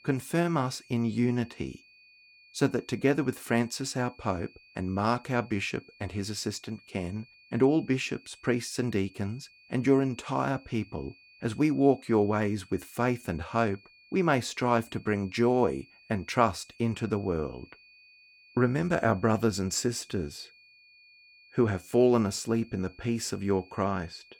Confirm us in unity, so that together with Francis our Pope, and Mark our Bishop, and his assistant Ken, and all bishops, priests, and deacons, and your entire people, as we walk your ways with faith and hope, we may strive to bring joy and trust into the world. Remember our brothers and sisters who have fallen asleep in the peace of your Christ,